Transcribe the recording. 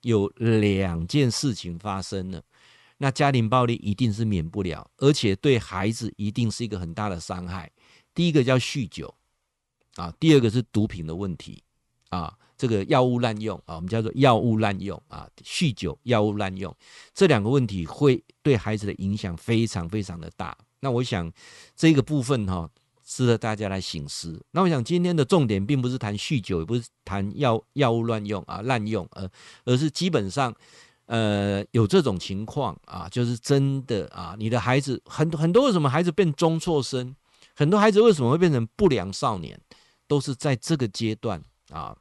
有两件事情发生了。那家庭暴力一定是免不了，而且对孩子一定是一个很大的伤害。第一个叫酗酒啊，第二个是毒品的问题啊，这个药物滥用啊，我们叫做药物滥用啊，酗酒、药物滥用这两个问题会对孩子的影响非常非常的大。那我想这个部分哈、哦，值得大家来醒思。那我想今天的重点并不是谈酗酒，也不是谈药药物滥用啊，滥用而而是基本上。呃，有这种情况啊，就是真的啊，你的孩子很很多，为什么孩子变中辍生？很多孩子为什么会变成不良少年？都是在这个阶段啊